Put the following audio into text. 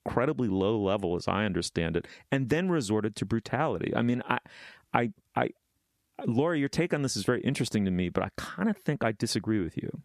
low level as i understand it and then resorted to brutality i mean i i i laura your take on this is very interesting to me but i kind of think i disagree with you